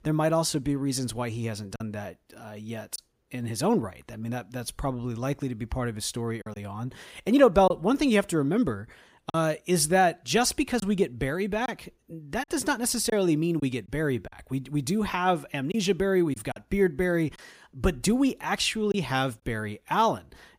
there might also be reasons why he hasn't done that uh, yet in his own right. I mean, that, that's probably likely to be part of his story early on. And you know, Bell, one thing you have to remember. Uh, is that just because we get Barry back? That does not necessarily mean we get Barry back. We we do have Amnesia Barry. We've got Beard Barry, but do we actually have Barry Allen?